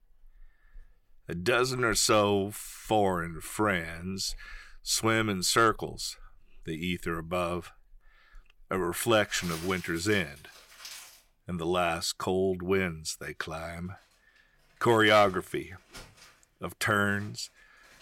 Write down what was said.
A dozen or so foreign friends. Swim in circles the ether above, a reflection of winter's end and the last cold winds they climb. Choreography of turns,